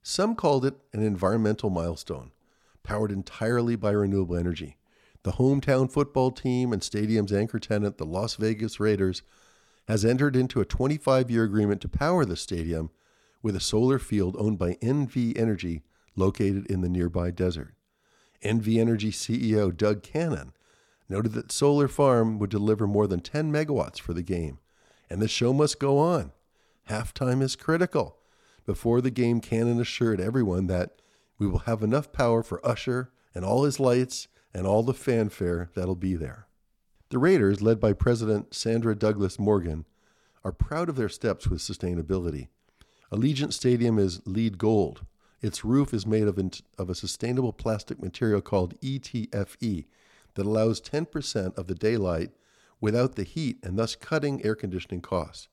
Some called it an environmental milestone, powered entirely by renewable energy. The hometown football team and stadium's anchor tenant, the Las Vegas Raiders, has entered into a 25 year agreement to power the stadium. With a solar field owned by NV Energy located in the nearby desert. NV Energy CEO Doug Cannon noted that Solar Farm would deliver more than 10 megawatts for the game, and the show must go on. Halftime is critical. Before the game, Cannon assured everyone that we will have enough power for Usher and all his lights and all the fanfare that'll be there. The Raiders, led by President Sandra Douglas Morgan, are proud of their steps with sustainability. Allegiant Stadium is lead gold. Its roof is made of, int- of a sustainable plastic material called ETFE that allows 10% of the daylight without the heat, and thus cutting air conditioning costs.